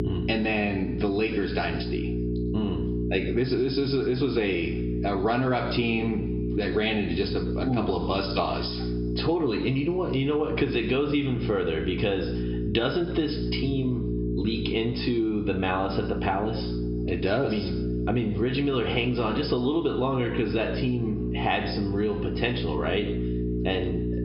and then the lakers dynasty hmm like this. This is this, this was a a runner up team that ran into just a, a couple Ooh, of buzz saws. Totally, and you know what? You know what? Because it goes even further. Because doesn't this team leak into the malice at the palace? It does. I mean, I mean, Reggie Miller hangs on just a little bit longer because that team had some real potential, right? And